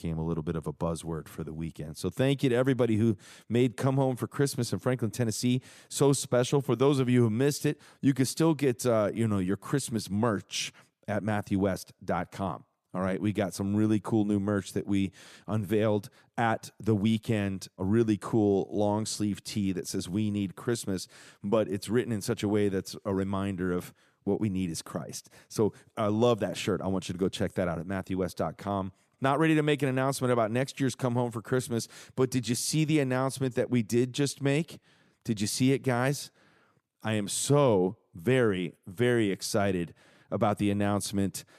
a little bit of a buzzword for the weekend so thank you to everybody who made come home for christmas in franklin tennessee so special for those of you who missed it you can still get uh, you know your christmas merch at matthewwest.com all right, we got some really cool new merch that we unveiled at the weekend. A really cool long sleeve tee that says, We need Christmas, but it's written in such a way that's a reminder of what we need is Christ. So I love that shirt. I want you to go check that out at MatthewWest.com. Not ready to make an announcement about next year's come home for Christmas, but did you see the announcement that we did just make? Did you see it, guys? I am so very, very excited about the announcement.